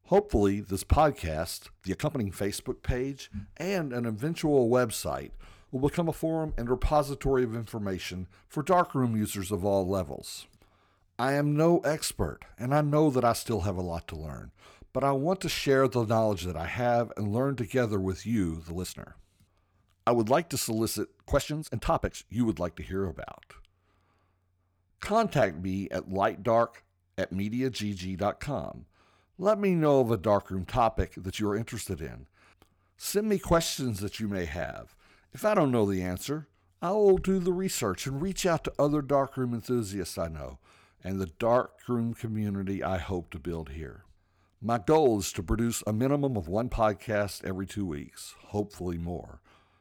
Hopefully this podcast the accompanying facebook page and an eventual website will become a forum and repository of information for darkroom users of all levels i am no expert and i know that i still have a lot to learn but i want to share the knowledge that i have and learn together with you the listener i would like to solicit questions and topics you would like to hear about contact me at lightdark at mediagg.com let me know of a darkroom topic that you are interested in. Send me questions that you may have. If I don't know the answer, I will do the research and reach out to other darkroom enthusiasts I know and the darkroom community I hope to build here. My goal is to produce a minimum of one podcast every two weeks, hopefully, more.